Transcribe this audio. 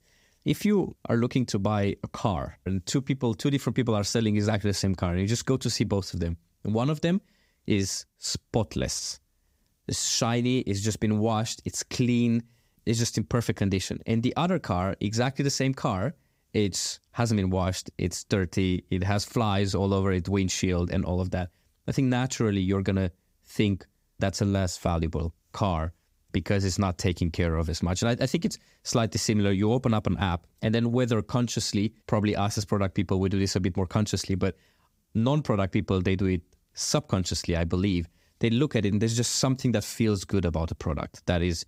if you are looking to buy a car and two people two different people are selling exactly the same car and you just go to see both of them and one of them is spotless it's shiny it's just been washed it's clean it's just in perfect condition and the other car exactly the same car it hasn't been washed it's dirty it has flies all over it, windshield and all of that I think naturally you're gonna think, that's a less valuable car because it's not taken care of as much. And I, I think it's slightly similar. You open up an app, and then whether consciously, probably us as product people, we do this a bit more consciously, but non-product people, they do it subconsciously, I believe. They look at it and there's just something that feels good about a product that is